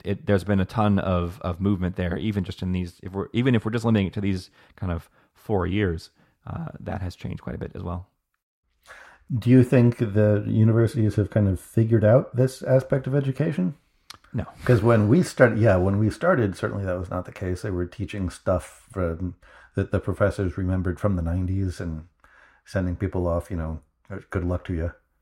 it, it there's been a ton of of movement there, even just in these, if we're even if we're just limiting it to these kind of four years, uh, that has changed quite a bit as well do you think the universities have kind of figured out this aspect of education no because when we started yeah when we started certainly that was not the case they were teaching stuff from, that the professors remembered from the 90s and sending people off you know good luck to you